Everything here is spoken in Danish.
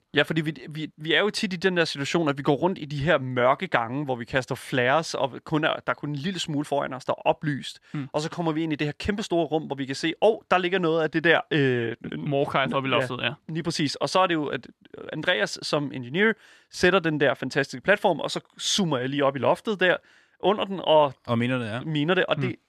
Ja, fordi vi, vi, vi er jo tit i den der situation, at vi går rundt i de her mørke gange, hvor vi kaster flares, og kun er, der er kun en lille smule foran os der er oplyst, mm. og så kommer vi ind i det her kæmpe store rum, hvor vi kan se, og oh, der ligger noget af det der... Øh, Morkythe øh, oppe i loftet, ja. ja. Lige præcis. Og så er det jo, at Andreas som ingeniør sætter den der fantastiske platform, og så zoomer jeg lige op i loftet der under den og... Og, og mener det, ja. Miner det, og hmm. det,